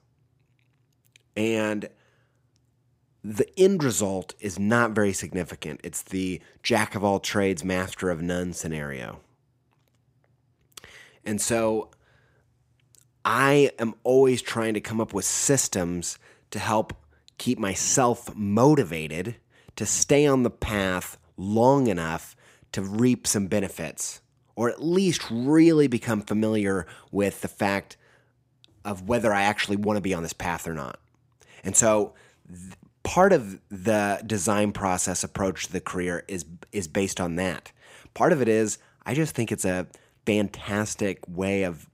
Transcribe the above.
And the end result is not very significant. It's the jack of all trades, master of none scenario. And so I am always trying to come up with systems to help keep myself motivated to stay on the path long enough to reap some benefits or at least really become familiar with the fact of whether I actually want to be on this path or not. And so th- Part of the design process approach to the career is, is based on that. Part of it is, I just think it's a fantastic way of